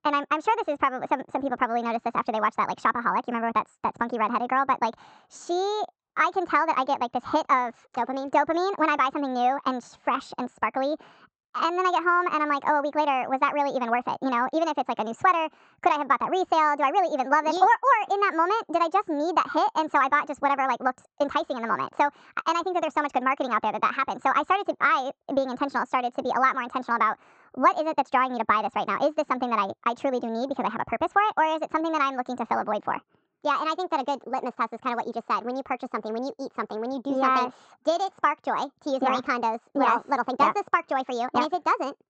and I'm, I'm sure this is probably some, some people probably noticed this after they watched that like shopaholic you remember with that that spunky redheaded girl but like she i can tell that i get like this hit of dopamine dopamine when i buy something new and fresh and sparkly and then i get home and i'm like oh a week later was that really even worth it you know even if it's like a new sweater could i have bought that resale do i really even love this you... or, or in that moment did i just need that hit and so i bought just whatever like looked enticing in the moment so and i think that there's so much good marketing out there that that happened so i started to i being intentional started to be a lot more intentional about what is it that's drawing me to buy this right now is this something that i i truly do need because i have a purpose for it or is it something that i'm looking to fill a void for yeah, and I think that a good litmus test is kind of what you just said. When you purchase something, when you eat something, when you do something, yes. did it spark joy? To use yeah. Marie Kondo's little yes. little thing, does yeah. this spark joy for you? Yeah. And if it doesn't,